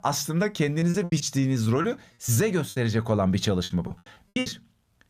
aslında kendinize biçtiğiniz rolü size gösterecek olan bir çalışma bu. Bir,